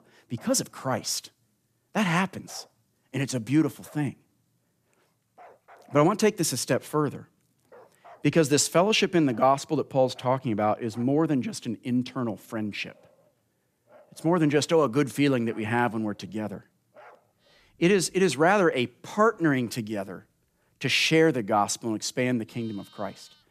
because of Christ. That happens. And it's a beautiful thing. But I want to take this a step further. Because this fellowship in the gospel that Paul's talking about is more than just an internal friendship. It's more than just, oh, a good feeling that we have when we're together. It is, it is rather a partnering together to share the gospel and expand the kingdom of christ